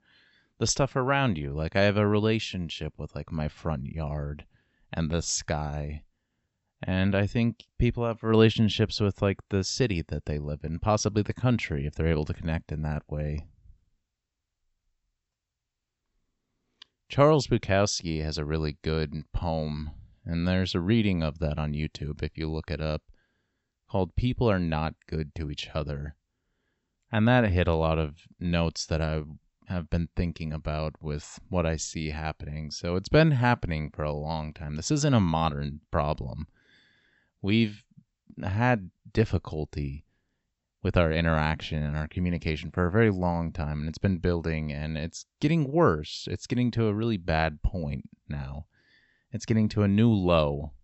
the stuff around you like i have a relationship with like my front yard and the sky and i think people have relationships with like the city that they live in possibly the country if they're able to connect in that way charles bukowski has a really good poem and there's a reading of that on youtube if you look it up called people are not good to each other and that hit a lot of notes that i have been thinking about with what i see happening. so it's been happening for a long time. this isn't a modern problem. we've had difficulty with our interaction and our communication for a very long time, and it's been building and it's getting worse. it's getting to a really bad point now. it's getting to a new low,